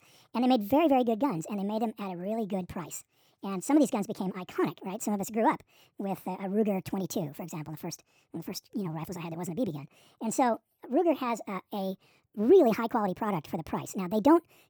And they made very, very good guns, and they made them at a really good price. And some of these guns became iconic, right? Some of us grew up with a Ruger 22, for example, in the first one of the first, you know, rifles I had that wasn't a BB gun. And so Ruger has a, a really high quality product for the price. Now they don't